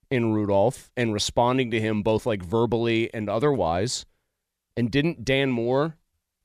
in Rudolph and responding to him both like verbally and otherwise, and didn't Dan Moore.